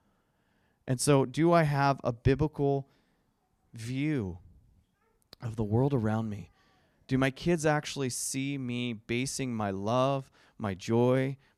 and so do i have a biblical view of the world around me do my kids actually see me basing my love my joy,